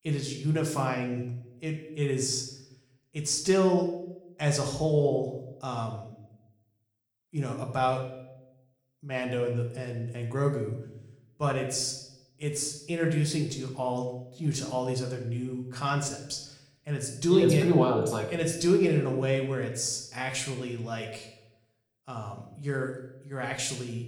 it is unifying. It, it is it's still as a whole um, you know about mando and, the, and and grogu but it's it's introducing to all you to all these other new concepts and it's doing yeah, it's it wild it's like and it's doing it in a way where it's actually like um, you're you're actually